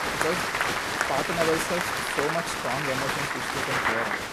because పాత నెవెల్స్ have so much strong emotions which they can play around